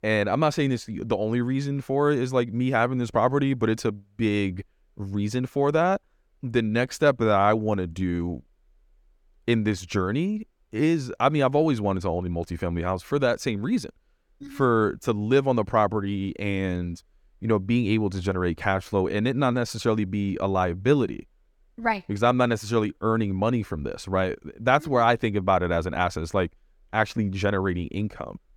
And I'm not saying this the only reason for it is like me having this property, but it's a big reason for that. The next step that I want to do in this journey is I mean, I've always wanted to own a multifamily house for that same reason. Mm-hmm. For to live on the property and, you know, being able to generate cash flow and it not necessarily be a liability. Right, because I'm not necessarily earning money from this, right? That's mm-hmm. where I think about it as an asset. It's like actually generating income.